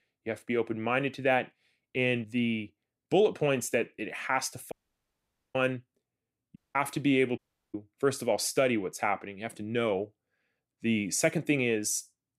you have to be open minded to that. And the bullet points that it has to follow one, you have to be able first of all, study what's happening, you have to know. The second thing is